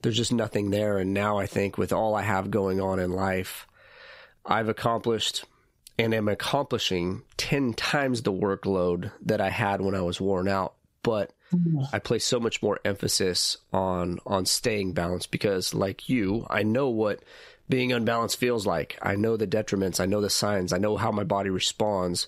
there's just nothing there and now i think with all i have going on in life i've accomplished and am accomplishing ten times the workload that i had when i was worn out but mm-hmm. i place so much more emphasis on on staying balanced because like you i know what being unbalanced feels like i know the detriments i know the signs i know how my body responds